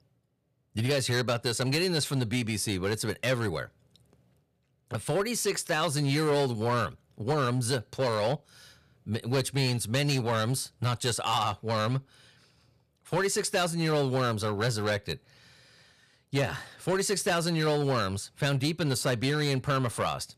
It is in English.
Did you guys hear about this? I'm getting this from the BBC, but it's been everywhere. A 46,000 year old worm, worms, plural, which means many worms, not just ah worm. 46,000 year old worms are resurrected. Yeah. 46,000 year old worms found deep in the Siberian permafrost.